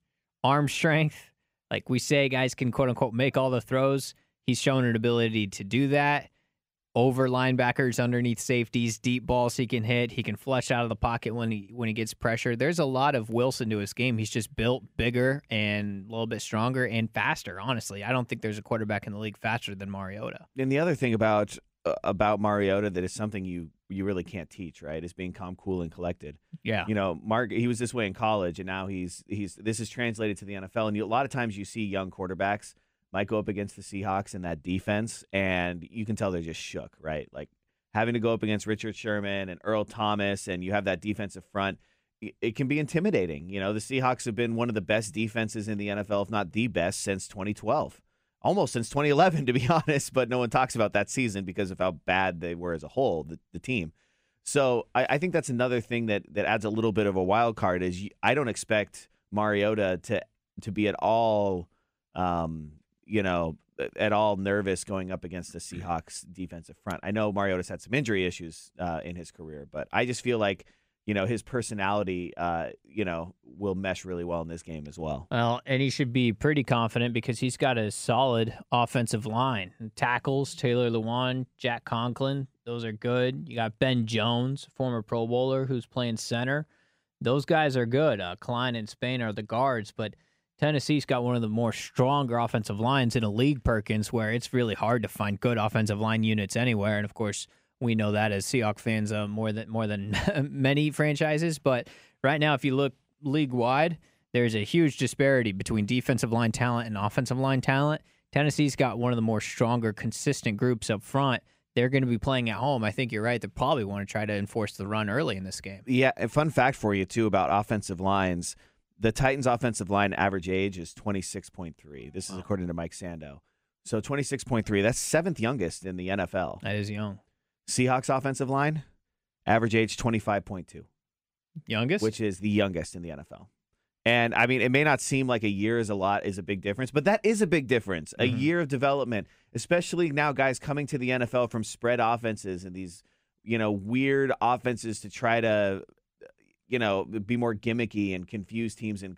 arm strength. Like we say, guys can quote unquote make all the throws, he's shown an ability to do that. Over linebackers, underneath safeties, deep balls he can hit. He can flush out of the pocket when he when he gets pressure. There's a lot of Wilson to his game. He's just built bigger and a little bit stronger and faster. Honestly, I don't think there's a quarterback in the league faster than Mariota. And the other thing about about Mariota that is something you you really can't teach, right? Is being calm, cool, and collected. Yeah. You know, Mark. He was this way in college, and now he's he's. This is translated to the NFL. And you, a lot of times you see young quarterbacks might go up against the Seahawks in that defense, and you can tell they're just shook, right? Like, having to go up against Richard Sherman and Earl Thomas, and you have that defensive front, it can be intimidating. You know, the Seahawks have been one of the best defenses in the NFL, if not the best, since 2012. Almost since 2011, to be honest, but no one talks about that season because of how bad they were as a whole, the, the team. So I, I think that's another thing that, that adds a little bit of a wild card, is you, I don't expect Mariota to, to be at all... Um, you know, at all nervous going up against the Seahawks' defensive front. I know Mariota's had some injury issues uh, in his career, but I just feel like you know his personality, uh, you know, will mesh really well in this game as well. Well, and he should be pretty confident because he's got a solid offensive line. Tackles Taylor Lewan, Jack Conklin, those are good. You got Ben Jones, former Pro Bowler, who's playing center. Those guys are good. Uh, Klein and Spain are the guards, but. Tennessee's got one of the more stronger offensive lines in a league perkins where it's really hard to find good offensive line units anywhere and of course we know that as Seahawks fans uh, more than more than many franchises but right now if you look league wide there is a huge disparity between defensive line talent and offensive line talent. Tennessee's got one of the more stronger consistent groups up front. They're going to be playing at home. I think you're right. They probably want to try to enforce the run early in this game. Yeah, a fun fact for you too about offensive lines. The Titans offensive line average age is 26.3 this is according to Mike Sando. So 26.3 that's seventh youngest in the NFL. That is young. Seahawks offensive line average age 25.2. Youngest which is the youngest in the NFL. And I mean it may not seem like a year is a lot is a big difference but that is a big difference. Mm-hmm. A year of development especially now guys coming to the NFL from spread offenses and these you know weird offenses to try to you know, be more gimmicky and confuse teams in